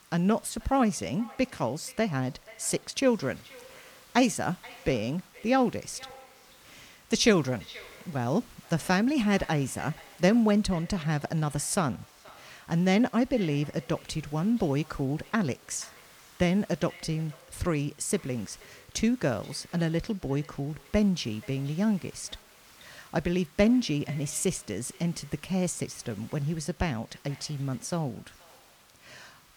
and not surprising because they had six children, Asa being the oldest the children well the family had asa then went on to have another son and then i believe adopted one boy called alex then adopting three siblings two girls and a little boy called benji being the youngest i believe benji and his sisters entered the care system when he was about 18 months old